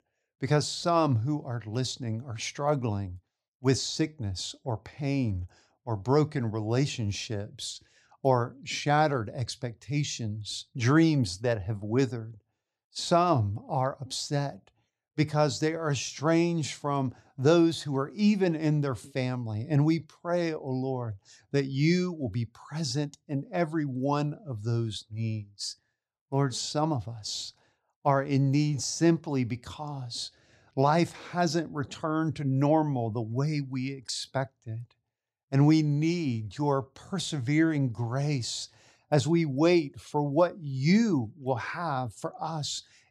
because some who are listening are struggling with sickness or pain or broken relationships or shattered expectations, dreams that have withered. Some are upset because they are estranged from those who are even in their family. And we pray, O oh Lord, that you will be present in every one of those needs. Lord, some of us are in need simply because life hasn't returned to normal the way we expected. And we need your persevering grace. As we wait for what you will have for us